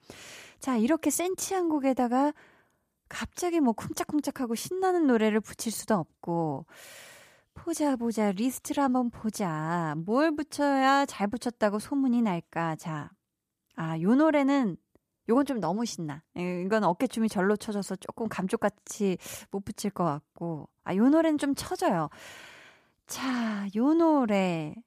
자, 이렇게 센치한 곡에다가 갑자기 뭐 쿵짝쿵짝하고 신나는 노래를 붙일 수도 없고. 보자, 보자. 리스트를 한번 보자. 뭘 붙여야 잘 붙였다고 소문이 날까. 자. 아, 요 노래는, 요건 좀 너무 신나. 이건 어깨춤이 절로 쳐져서 조금 감쪽같이 못 붙일 것 같고. 아, 요 노래는 좀 쳐져요. 자, 요 노래.